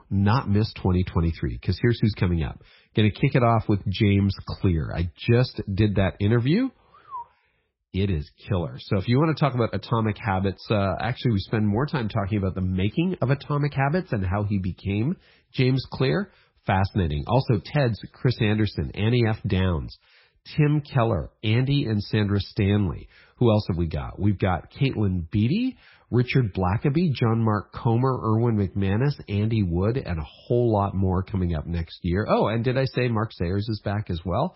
not miss 2023, because here's who's coming up. Going to kick it off with James Clear. I just did that interview. It is killer. So if you want to talk about atomic habits, uh, actually, we spend more time talking about the making of atomic habits and how he became James Clear. Fascinating. Also, Ted's Chris Anderson, Annie F. Downs. Tim Keller, Andy, and Sandra Stanley. Who else have we got? We've got Caitlin Beatty, Richard Blackaby, John Mark Comer, Erwin McManus, Andy Wood, and a whole lot more coming up next year. Oh, and did I say Mark Sayers is back as well?